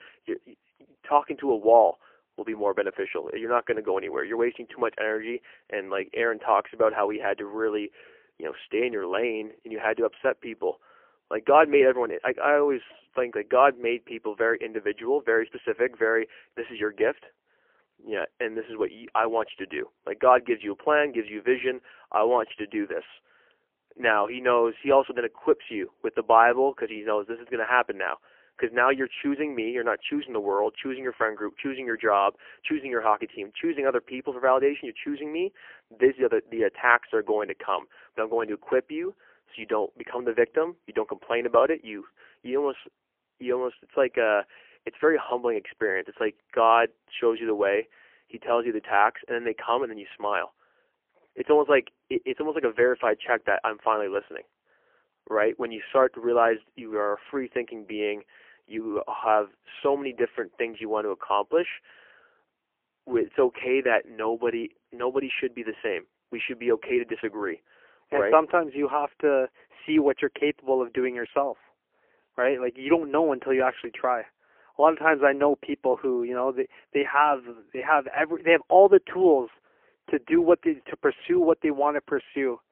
you, you talking to a wall will be more beneficial. You're not going to go anywhere. You're wasting too much energy. And like Aaron talks about how we had to really, you know, stay in your lane and you had to upset people like god made everyone I, I always think like god made people very individual very specific very this is your gift yeah and this is what you, i want you to do like god gives you a plan gives you a vision i want you to do this now he knows he also then equips you with the bible because he knows this is going to happen now because now you're choosing me you're not choosing the world choosing your friend group choosing your job choosing your hockey team choosing other people for validation you're choosing me this the other the attacks are going to come but i'm going to equip you so you don't become the victim you don't complain about it you you almost you almost it's like a it's a very humbling experience it's like god shows you the way he tells you the tax and then they come and then you smile it's almost like it's almost like a verified check that i'm finally listening right when you start to realize you are a free thinking being you have so many different things you want to accomplish it's okay that nobody nobody should be the same we should be okay to disagree and right. sometimes you have to see what you're capable of doing yourself right like you don't know until you actually try a lot of times i know people who you know they, they have they have every they have all the tools to do what they to pursue what they want to pursue